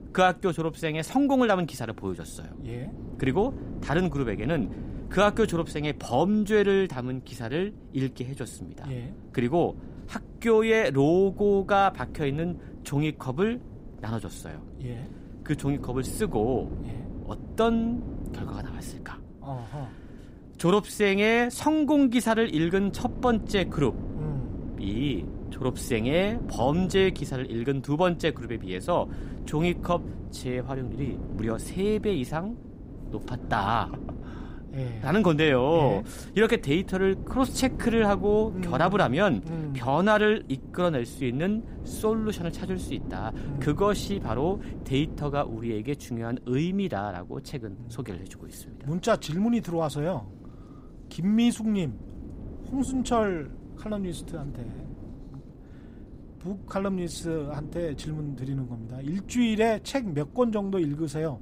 그 학교 졸업생의 성공을 담은 기사를 보여줬어요 예. 그리고 다른 그룹에게는 그 학교 졸업생의 범죄를 담은 기사를 읽게 해줬습니다 예. 그리고 학교의 로고가 박혀있는 종이컵을 나눠줬어요 예. 그 종이컵을 쓰고 예. 어떤 결과가 나왔을까 어허. 졸업생의 성공 기사를 읽은 첫 번째 그룹이 음. 졸업생의 범죄 기사를 읽은 두 번째 그룹에 비해서 종이컵 재활용률이 무려 3배 이상 높았다. 라는 건데요. 에? 이렇게 데이터를 크로스체크를 하고 음. 결합을 하면 음. 변화를 이끌어낼 수 있는 솔루션을 찾을 수 있다. 음. 그것이 바로 데이터가 우리에게 중요한 의미다라고 책은 음. 소개를 해주고 있습니다. 문자 질문이 들어와서요. 김미숙님, 홍순철 칼럼니스트한테 북칼럼니스트한테 질문 드리는 겁니다. 일주일에 책몇권 정도 읽으세요?